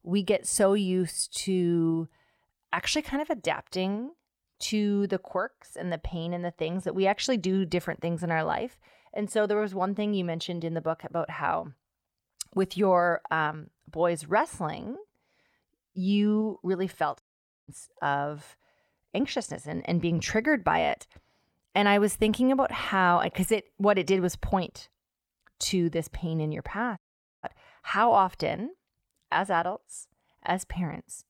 we get so used to actually kind of adapting to the quirks and the pain and the things that we actually do different things in our life and so there was one thing you mentioned in the book about how with your um, boys wrestling you really felt sense of anxiousness and, and being triggered by it and i was thinking about how because it what it did was point to this pain in your past thought how often as adults as parents